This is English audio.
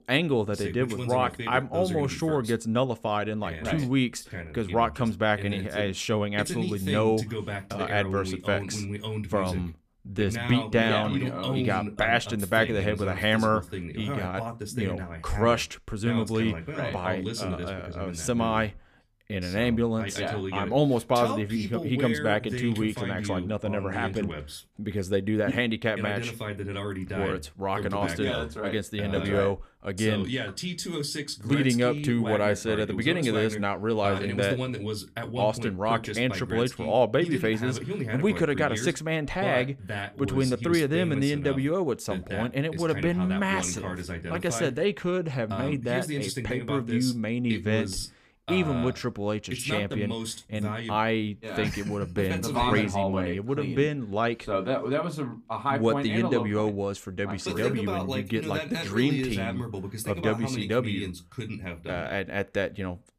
angle that they did with rock, I'm almost sure gets nullified in like two weeks because rock comes back and he is showing absolutely no uh, adverse effects from this beat down. He got bashed in the back of the head with a hammer. He got, you know, crushed presumably by uh, a, a semi in an ambulance. I'm almost positive. He, he comes back in two weeks and acts like nothing ever happened because they do that handicap match where it's rock and austin against the nwo again leading up to what i said at the beginning of this not realizing that austin rock and triple h were all babyfaces and we could have got a six man tag between the three of them and the nwo at some point and it would have been massive like i said they could have made that a pay-per-view main event even with triple h as champion and i think it would have been crazy money it would have been like what the NWO was for WCW, and you get like the dream team of WCW uh, at, at that. You know,